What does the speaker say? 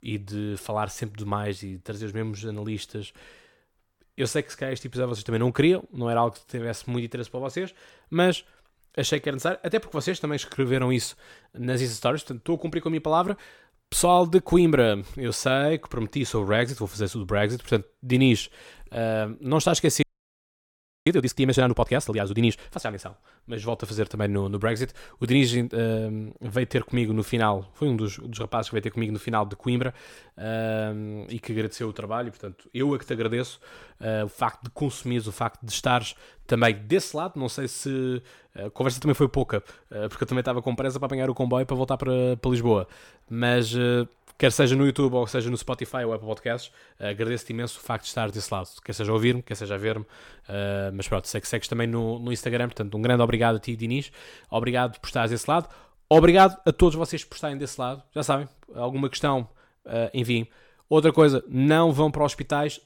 e de falar sempre demais e trazer os mesmos analistas. Eu sei que se calhar este episódio tipo vocês também não queriam, não era algo que tivesse muito interesse para vocês, mas achei que era necessário, até porque vocês também escreveram isso nas Insta Stories, portanto, estou a cumprir com a minha palavra. Pessoal de Coimbra, eu sei que prometi sou o Brexit, vou fazer isso do Brexit. Portanto, Diniz, uh, não está esquecido, eu disse que tinha mencionado no podcast, aliás, o Diniz, faço já a menção, mas volto a fazer também no, no Brexit. O Diniz uh, veio ter comigo no final. Foi um dos, dos rapazes que veio ter comigo no final de Coimbra uh, e que agradeceu o trabalho. Portanto, eu é que te agradeço. Uh, o facto de consumires, o facto de estares. Também desse lado, não sei se a conversa também foi pouca, porque eu também estava com presa para apanhar o comboio para voltar para, para Lisboa. Mas, quer seja no YouTube, ou seja no Spotify, ou Apple Podcasts, agradeço-te imenso o facto de estar desse lado. Quer seja a ouvir-me, quer seja a ver-me. Mas pronto, sei que segues também no, no Instagram. Portanto, um grande obrigado a ti, Diniz. Obrigado por estares desse lado. Obrigado a todos vocês por estarem desse lado. Já sabem, alguma questão, enviem. Outra coisa, não vão para os hospitais